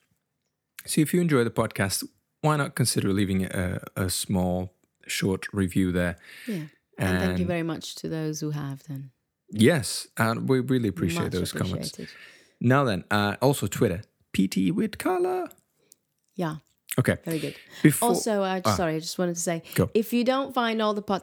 So if you enjoy the podcast, why not consider leaving a, a small, short review there? Yeah. And thank you very much to those who have then yes and uh, we really appreciate much those comments Now then uh, also Twitter PT with Carla. yeah okay very good Before, also uh, ah, sorry I just wanted to say cool. if you don't find all the